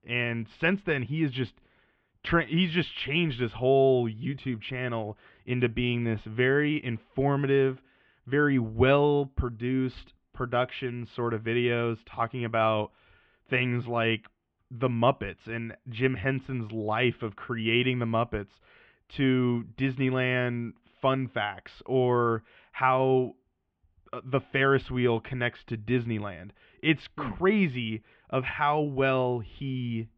and since then he is just he's just changed his whole youtube channel into being this very informative, very well produced production sort of videos talking about things like the muppets and jim henson's life of creating the muppets to disneyland fun facts or how the ferris wheel connects to disneyland it's crazy of how well he